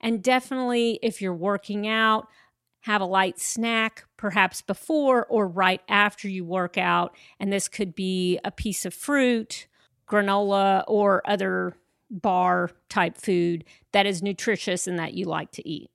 And definitely, if you're working out, have a light snack, perhaps before or right after you work out. And this could be a piece of fruit, granola, or other bar type food that is nutritious and that you like to eat.